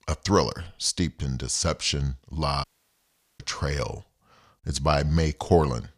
a thriller steeped in deception, lies, betrayal. It's by May Corlin.